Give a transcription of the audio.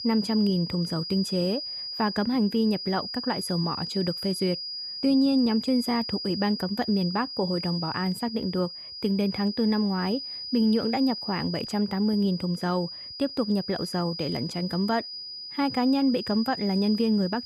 500.000 thùng dầu tinh chế và cấm hành vi nhập lậu các loại dầu mỏ chưa được phê duyệt. Tuy nhiên, nhóm chuyên gia thuộc Ủy ban cấm vận miền Bắc của Hội đồng Bảo an xác định được tính đến tháng 4 năm ngoái, Bình Nhưỡng đã nhập khoảng 780.000 thùng dầu, tiếp tục nhập lậu dầu để lẩn tránh cấm vận. Hai cá nhân bị cấm vận là nhân viên người Bắc